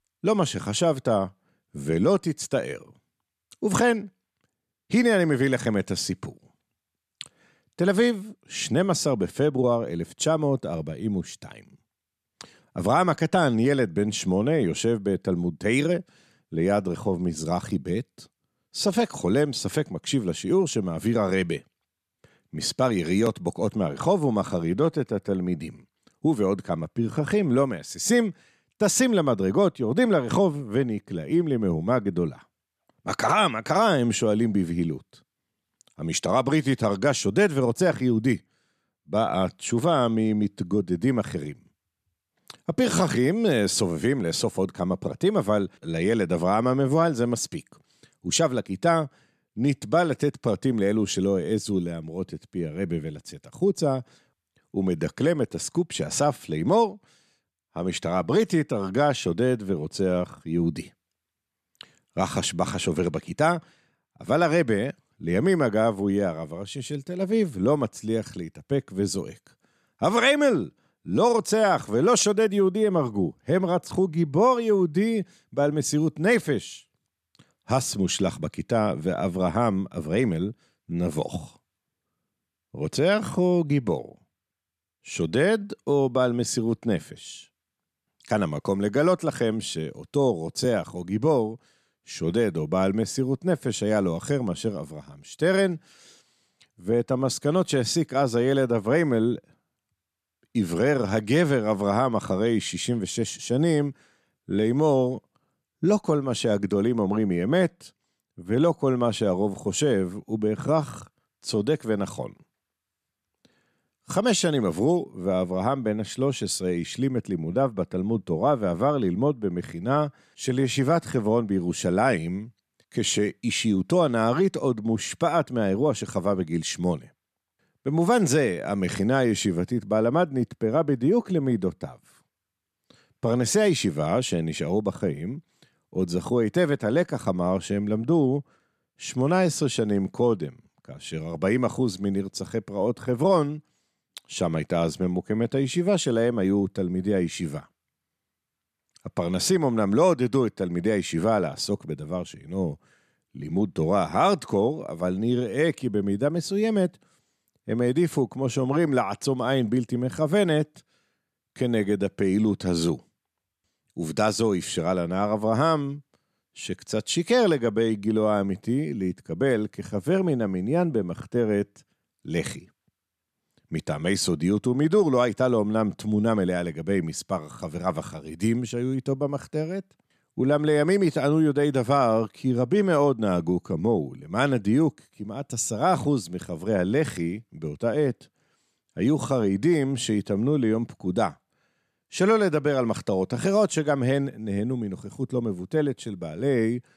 לא מה שחשבת, ולא תצטער. ובכן, הנה אני מביא לכם את הסיפור. תל אביב, 12 בפברואר 1942. אברהם הקטן, ילד בן שמונה, יושב בתלמוד תיירה, ליד רחוב מזרחי ב', ספק חולם, ספק מקשיב לשיעור שמעביר הרבה. מספר יריות בוקעות מהרחוב ומחרידות את התלמידים. הוא ועוד כמה פרחחים, לא מהססים, טסים למדרגות, יורדים לרחוב ונקלעים למהומה גדולה. מה קרה? מה קרה? הם שואלים בבהילות. המשטרה הבריטית הרגה שודד ורוצח יהודי. באה התשובה ממתגודדים אחרים. הפרחחים סובבים לאסוף עוד כמה פרטים, אבל לילד אברהם המבוהל זה מספיק. הוא שב לכיתה, נתבע לתת פרטים לאלו שלא העזו להמרות את פי הרבה ולצאת החוצה, ומדקלם את הסקופ שאסף, לאמור, המשטרה הבריטית הרגה שודד ורוצח יהודי. רחש בחש עובר בכיתה, אבל הרבה... לימים אגב הוא יהיה הרב הראשי של תל אביב, לא מצליח להתאפק וזועק. אברהימל! לא רוצח ולא שודד יהודי הם הרגו. הם רצחו גיבור יהודי בעל מסירות נפש. הס מושלך בכיתה ואברהם אברהימל נבוך. רוצח או גיבור? שודד או בעל מסירות נפש? כאן המקום לגלות לכם שאותו רוצח או גיבור שודד או בעל מסירות נפש היה לו אחר מאשר אברהם שטרן, ואת המסקנות שהסיק אז הילד אבריימל, אברר הגבר אברהם אחרי שישים ושש שנים, לאמור, לא כל מה שהגדולים אומרים היא אמת, ולא כל מה שהרוב חושב הוא בהכרח צודק ונכון. חמש שנים עברו, ואברהם בן ה-13 השלים את לימודיו בתלמוד תורה ועבר ללמוד במכינה של ישיבת חברון בירושלים, כשאישיותו הנערית עוד מושפעת מהאירוע שחווה בגיל שמונה. במובן זה, המכינה הישיבתית בה למד נתפרה בדיוק למידותיו. פרנסי הישיבה שנשארו בחיים עוד זכו היטב את הלקח המר שהם למדו 18 שנים קודם, כאשר 40% מנרצחי פרעות חברון שם הייתה אז ממוקמת הישיבה שלהם, היו תלמידי הישיבה. הפרנסים אמנם לא עודדו את תלמידי הישיבה לעסוק בדבר שאינו לימוד תורה הארדקור, אבל נראה כי במידה מסוימת הם העדיפו, כמו שאומרים, לעצום עין בלתי מכוונת כנגד הפעילות הזו. עובדה זו אפשרה לנער אברהם, שקצת שיקר לגבי גילו האמיתי, להתקבל כחבר מן המניין במחתרת לח"י. מטעמי סודיות ומידור, לא הייתה לו אמנם תמונה מלאה לגבי מספר חבריו החרדים שהיו איתו במחתרת, אולם לימים יטענו יודעי דבר כי רבים מאוד נהגו כמוהו. למען הדיוק, כמעט עשרה אחוז מחברי הלח"י באותה עת, היו חרדים שהתאמנו ליום פקודה. שלא לדבר על מחתרות אחרות, שגם הן נהנו מנוכחות לא מבוטלת של בעלי